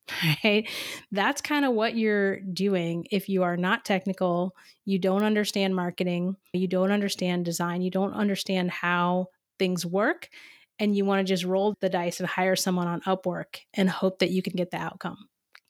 Right. That's kind of what you're doing if you are not technical, you don't understand marketing, you don't understand design, you don't understand how things work, and you want to just roll the dice and hire someone on Upwork and hope that you can get the outcome.